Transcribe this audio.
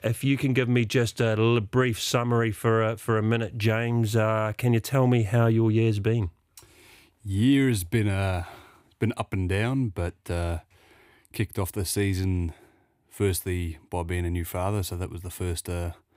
If you can give me just a brief summary for a, for a minute, James, uh, can you tell me how your year's been? Year has been, uh, been up and down, but uh, kicked off the season. Firstly, by being a new father, so that was the first. Uh,